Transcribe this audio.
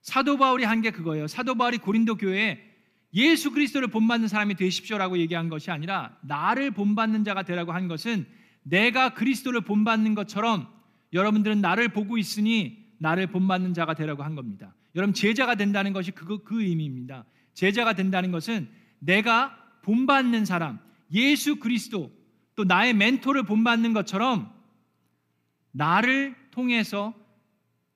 사도 바울이 한게 그거예요. 사도 바울이 고린도 교회에 예수 그리스도를 본받는 사람이 되십시오라고 얘기한 것이 아니라 나를 본받는 자가 되라고 한 것은 내가 그리스도를 본받는 것처럼 여러분들은 나를 보고 있으니 나를 본받는 자가 되라고 한 겁니다. 여러분, 제자가 된다는 것이 그, 그 의미입니다. 제자가 된다는 것은 내가 본받는 사람 예수 그리스도, 또 나의 멘토를 본받는 것처럼 나를 통해서